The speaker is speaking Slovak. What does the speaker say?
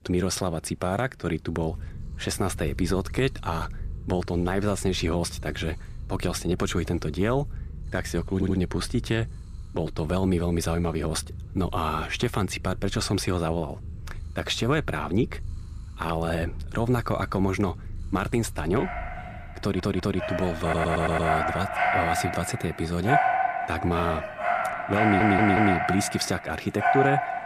Miroslava Cipára, ktorý tu bol 16. epizódke keď a bol to najvzácnejší host, takže pokiaľ ste nepočuli tento diel, tak si ho kľudne pustite. Bol to veľmi, veľmi zaujímavý host. No a Štefan Cipar, prečo som si ho zavolal? Tak Števo je právnik, ale rovnako ako možno Martin Staňo, ktorý tu bol v 20, asi v 20. epizóde, tak má veľmi blízky vzťah k architektúre,